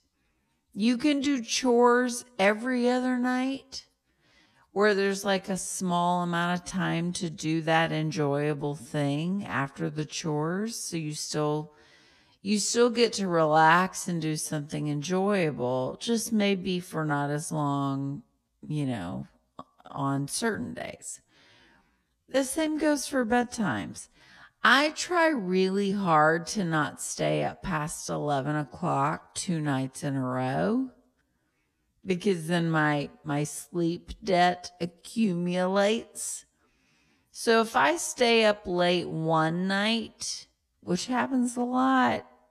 you can do chores every other night where there's like a small amount of time to do that enjoyable thing after the chores so you still you still get to relax and do something enjoyable just maybe for not as long you know on certain days the same goes for bedtimes i try really hard to not stay up past 11 o'clock two nights in a row because then my, my sleep debt accumulates. So if I stay up late one night, which happens a lot,